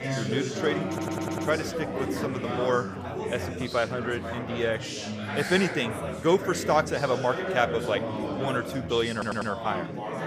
if you're new to trading try to stick with some of the more s&p 500 ndx if anything go for stocks that have a market cap of like one or two billion or higher